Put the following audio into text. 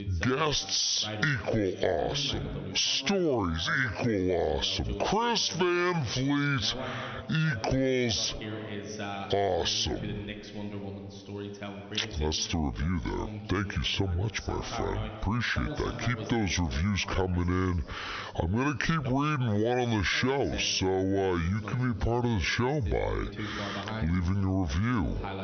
Guests equal awesome. Stories equal awesome. Chris Van Fleet equals awesome. That's the review there. Thank you so much, my friend. Appreciate that. Keep those reviews coming in. I'm going to keep reading one on the show. So uh, you can be part of the show by leaving a review